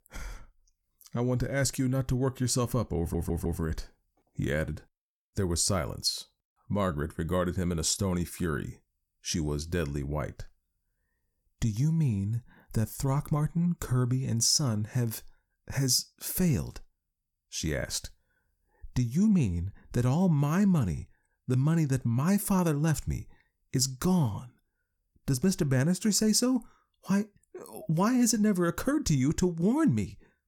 I want to ask you not to work yourself up over it, he added. There was silence. Margaret regarded him in a stony fury. She was deadly white. Do you mean. That Throckmorton, Kirby, and son have. has failed? she asked. Do you mean that all my money, the money that my father left me, is gone? Does Mr. Bannister say so? Why. why has it never occurred to you to warn me?